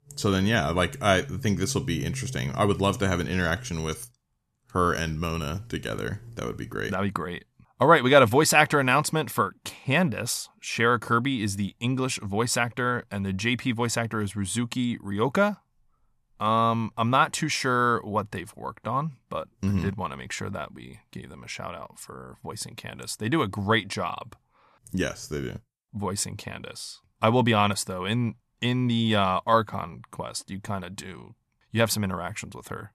So, then, yeah, like I think this will be interesting. I would love to have an interaction with her and Mona together. That would be great. That'd be great. All right, we got a voice actor announcement for Candace. Shara Kirby is the English voice actor, and the JP voice actor is Ruzuki Ryoka. Um, I'm not too sure what they've worked on, but mm-hmm. I did want to make sure that we gave them a shout out for voicing Candace. They do a great job. Yes, they do voicing Candace. I will be honest though, in in the uh Archon quest, you kind of do you have some interactions with her.